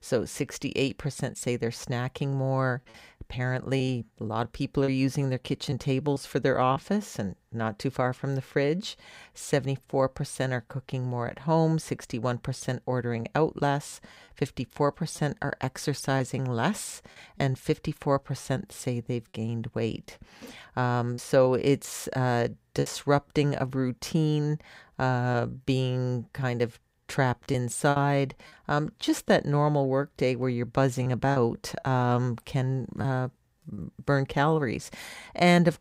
So 68% say they're snacking more apparently a lot of people are using their kitchen tables for their office and not too far from the fridge 7four percent are cooking more at home 61 percent ordering out less 54 percent are exercising less and 54 percent say they've gained weight um, so it's uh, disrupting a routine uh, being kind of, trapped inside, um, just that normal work day where you're buzzing about um, can uh, burn calories. And of